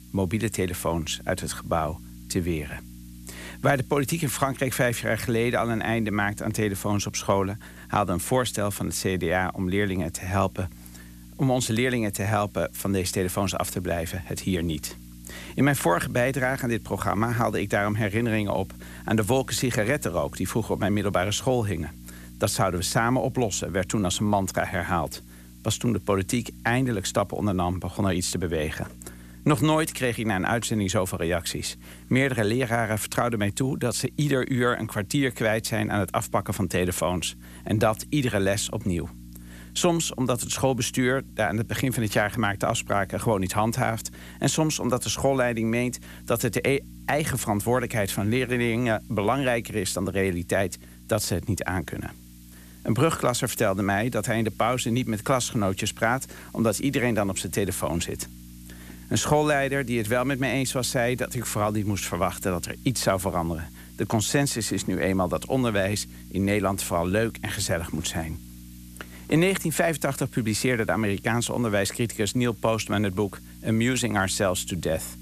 mobiele telefoons uit het gebouw te weren. Waar de politiek in Frankrijk vijf jaar geleden al een einde maakte aan telefoons op scholen, haalde een voorstel van het CDA om, leerlingen te helpen, om onze leerlingen te helpen van deze telefoons af te blijven, het hier niet. In mijn vorige bijdrage aan dit programma haalde ik daarom herinneringen op aan de wolken sigarettenrook die vroeger op mijn middelbare school hingen. Dat zouden we samen oplossen, werd toen als een mantra herhaald. Pas toen de politiek eindelijk stappen ondernam, begon er iets te bewegen. Nog nooit kreeg ik na een uitzending zoveel reacties. Meerdere leraren vertrouwden mij toe dat ze ieder uur een kwartier kwijt zijn aan het afpakken van telefoons. En dat iedere les opnieuw. Soms omdat het schoolbestuur de aan het begin van het jaar gemaakte afspraken gewoon niet handhaaft. En soms omdat de schoolleiding meent dat het de e- eigen verantwoordelijkheid van leerlingen belangrijker is dan de realiteit dat ze het niet aankunnen. Een brugklasser vertelde mij dat hij in de pauze niet met klasgenootjes praat, omdat iedereen dan op zijn telefoon zit. Een schoolleider die het wel met mij eens was, zei dat ik vooral niet moest verwachten dat er iets zou veranderen. De consensus is nu eenmaal dat onderwijs in Nederland vooral leuk en gezellig moet zijn. In 1985 publiceerde de Amerikaanse onderwijskriticus Neil Postman het boek Amusing Ourselves to Death.